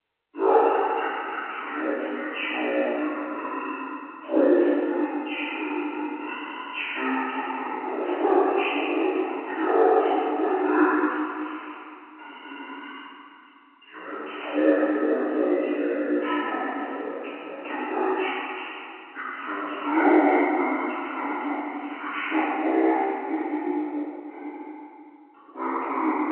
Ja, ik, ik, ik geloof niet zo in, in provenance. En het it, is leuk dat ik in Afghanistan heb gedragen. Maar uiteindelijk, uh, je moet vrolijk worden van het horloge, hoe het, hoe het eruit ziet. Ik vind wel, ik weet niet of jij dat ook vindt, Richard. Maar uh, ik merk,